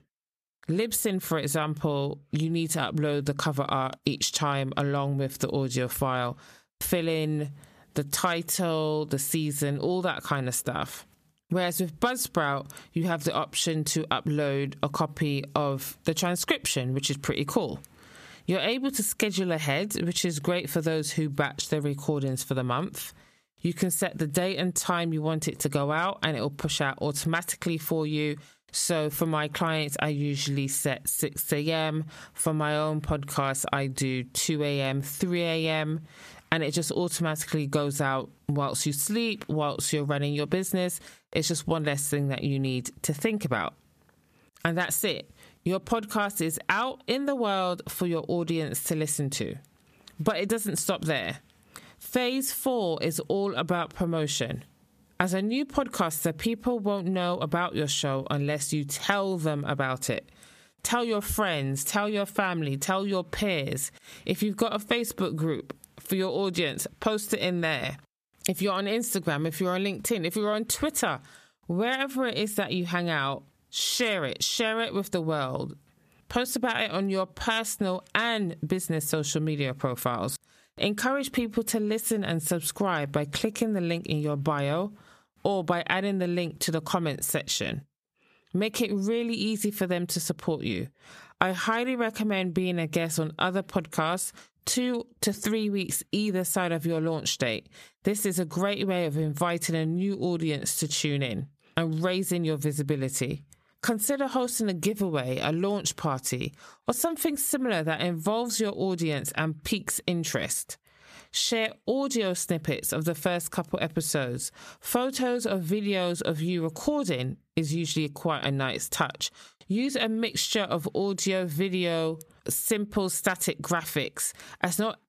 Libsyn, for example, you need to upload the cover art each time along with the audio file, fill in the title, the season, all that kind of stuff. Whereas with Buzzsprout, you have the option to upload a copy of the transcription, which is pretty cool. You're able to schedule ahead, which is great for those who batch their recordings for the month. You can set the date and time you want it to go out, and it will push out automatically for you. So, for my clients, I usually set 6 a.m. For my own podcast, I do 2 a.m., 3 a.m., and it just automatically goes out whilst you sleep, whilst you're running your business. It's just one less thing that you need to think about. And that's it. Your podcast is out in the world for your audience to listen to. But it doesn't stop there. Phase four is all about promotion. As a new podcaster, people won't know about your show unless you tell them about it. Tell your friends, tell your family, tell your peers. If you've got a Facebook group for your audience, post it in there. If you're on Instagram, if you're on LinkedIn, if you're on Twitter, wherever it is that you hang out, share it, share it with the world. Post about it on your personal and business social media profiles. Encourage people to listen and subscribe by clicking the link in your bio. Or by adding the link to the comments section. Make it really easy for them to support you. I highly recommend being a guest on other podcasts two to three weeks either side of your launch date. This is a great way of inviting a new audience to tune in and raising your visibility. Consider hosting a giveaway, a launch party, or something similar that involves your audience and piques interest. Share audio snippets of the first couple episodes. Photos or videos of you recording is usually quite a nice touch. Use a mixture of audio, video, simple static graphics as not